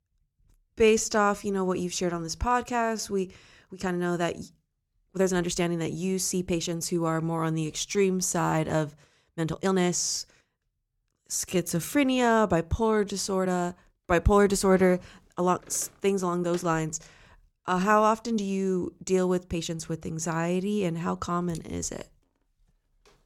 Based off, you know, what you've shared on this podcast, we, we kind of know that y- there's an understanding that you see patients who are more on the extreme side of mental illness, schizophrenia, bipolar disorder, bipolar disorder, along s- things along those lines. Uh, how often do you deal with patients with anxiety, and how common is it?